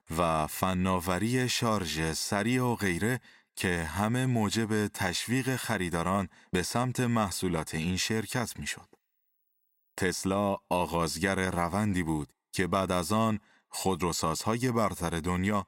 و فناوری شارژ سریع و غیره که همه موجب تشویق خریداران به سمت محصولات این شرکت میشد تسلا آغازگر روندی بود که بعد از آن خودروسازهای برتر دنیا